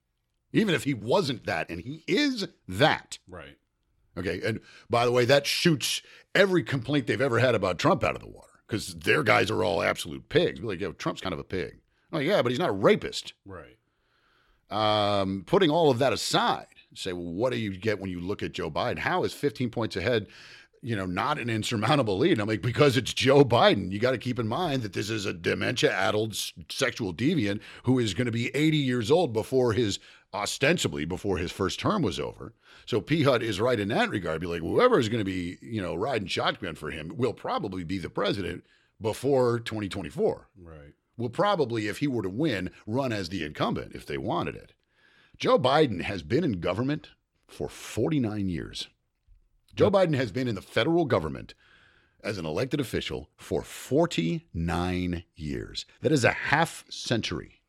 Even if he wasn't that, and he is that. Right. Okay. And by the way, that shoots every complaint they've ever had about Trump out of the water because their guys are all absolute pigs. We're like, yeah, well, Trump's kind of a pig. Oh, like, yeah, but he's not a rapist. Right. Um, putting all of that aside, say, well, what do you get when you look at Joe Biden? How is 15 points ahead, you know, not an insurmountable lead? And I'm like, because it's Joe Biden. You got to keep in mind that this is a dementia, addled, sexual deviant who is going to be 80 years old before his. Ostensibly, before his first term was over, so P. Hut is right in that regard. Be like whoever is going to be, you know, riding shotgun for him will probably be the president before 2024. Right? Will probably, if he were to win, run as the incumbent. If they wanted it, Joe Biden has been in government for 49 years. Joe yep. Biden has been in the federal government as an elected official for 49 years. That is a half century.